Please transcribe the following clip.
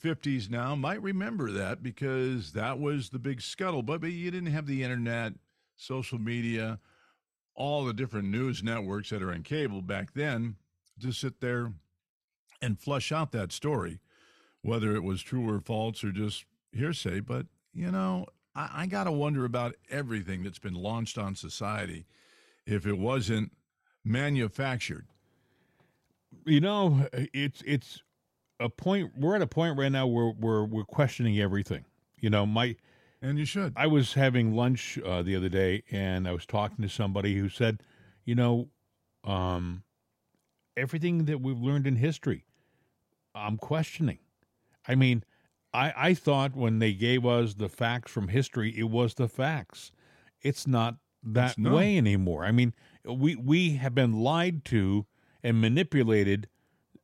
50s now might remember that because that was the big scuttle. But, but you didn't have the internet, social media, all the different news networks that are on cable back then to sit there and flush out that story, whether it was true or false or just hearsay. But, you know, I, I got to wonder about everything that's been launched on society. If it wasn't manufactured, you know it's it's a point. We're at a point right now where we're questioning everything. You know, my and you should. I was having lunch uh, the other day, and I was talking to somebody who said, "You know, um, everything that we've learned in history, I'm questioning. I mean, I I thought when they gave us the facts from history, it was the facts. It's not." That way anymore. I mean, we we have been lied to and manipulated